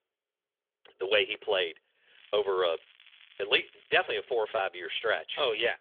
The way he played over a at least definitely a four or five year stretch. Oh, yeah.